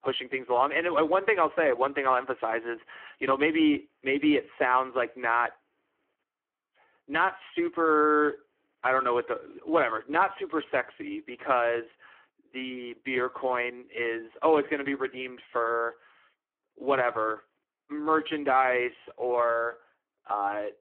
pushing things along. And one thing I'll say, one thing I'll emphasize is, you know, maybe, maybe it sounds like not not super i don't know what the whatever not super sexy because the beer coin is oh it's going to be redeemed for whatever merchandise or uh